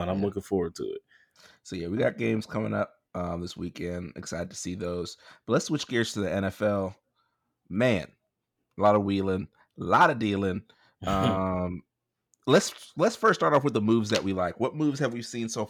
i'm looking forward to it so yeah we got games coming up um this weekend excited to see those but let's switch gears to the nfl man a lot of wheeling a lot of dealing um let's let's first start off with the moves that we like what moves have we seen so